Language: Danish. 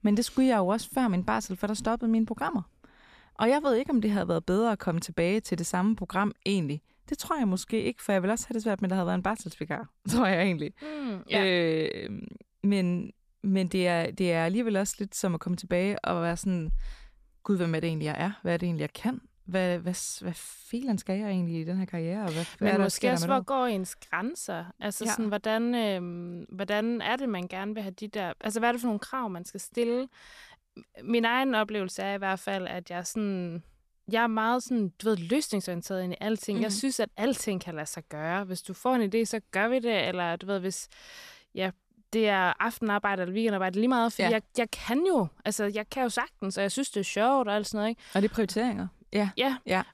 Men det skulle jeg jo også før min barsel, for der stoppede mine programmer. Og jeg ved ikke, om det havde været bedre at komme tilbage til det samme program egentlig. Det tror jeg måske ikke, for jeg vil også have det svært med, at der havde været en barselsbikar, tror jeg egentlig. Mm, yeah. øh, men men det, er, det er alligevel også lidt som at komme tilbage og være sådan, gud, hvad med det egentlig, jeg er? Hvad er det egentlig, er, jeg kan? hvad, hvad, hvad filen skal jeg egentlig i den her karriere? og hvad, hvad Men er der, måske også, der med hvor nu? går ens grænser? Altså ja. sådan, hvordan, øh, hvordan, er det, man gerne vil have de der... Altså, hvad er det for nogle krav, man skal stille? Min egen oplevelse er i hvert fald, at jeg sådan... Jeg er meget sådan, du ved, løsningsorienteret ind i alting. Mm-hmm. Jeg synes, at alting kan lade sig gøre. Hvis du får en idé, så gør vi det. Eller du ved, hvis... Ja, det er aftenarbejde eller weekendarbejde lige meget, ja. jeg, jeg, kan jo, altså, jeg kan jo sagtens, og jeg synes, det er sjovt og alt sådan noget, Ikke? Og det er prioriteringer. Ja, ja,